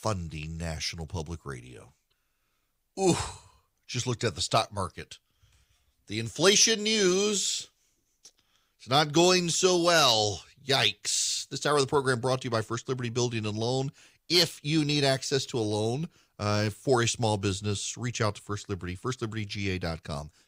funding national public radio. Oof. Just looked at the stock market. The inflation news, it's not going so well. Yikes. This hour of the program brought to you by First Liberty Building and Loan. If you need access to a loan uh, for a small business, reach out to First Liberty. FirstLibertyGA.com.